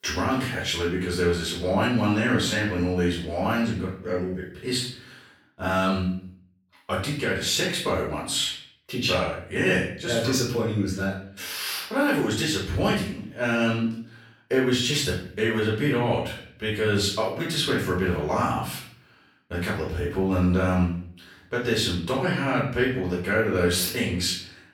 drunk, actually, because there was this wine one there, was sampling all these wines and got a little bit pissed. Um I did go to Sexpo once. Oh, so, yeah, just how disappointing a- was that? I don't know if it was disappointing. Um, it was just a. It was a bit odd because uh, we just went for a bit of a laugh, with a couple of people, and um, but there's some die-hard people that go to those things